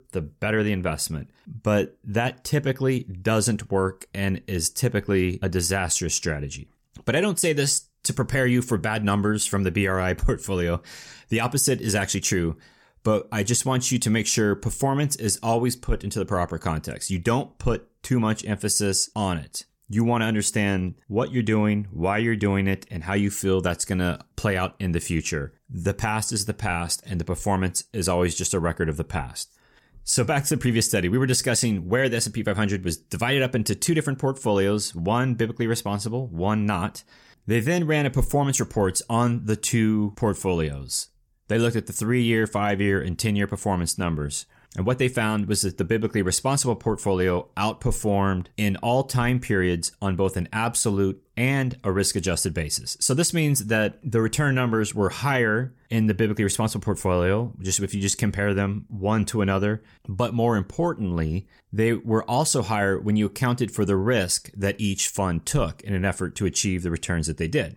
the better the investment. But that typically doesn't work and is typically a disastrous strategy. But I don't say this to prepare you for bad numbers from the BRI portfolio, the opposite is actually true. But I just want you to make sure performance is always put into the proper context. You don't put too much emphasis on it. You want to understand what you're doing, why you're doing it, and how you feel that's going to play out in the future. The past is the past, and the performance is always just a record of the past. So back to the previous study, we were discussing where the S P 500 was divided up into two different portfolios: one biblically responsible, one not. They then ran a performance reports on the two portfolios. They looked at the three year, five year, and ten year performance numbers. And what they found was that the biblically responsible portfolio outperformed in all time periods on both an absolute and a risk adjusted basis. So this means that the return numbers were higher in the biblically responsible portfolio. Just if you just compare them one to another, but more importantly, they were also higher when you accounted for the risk that each fund took in an effort to achieve the returns that they did.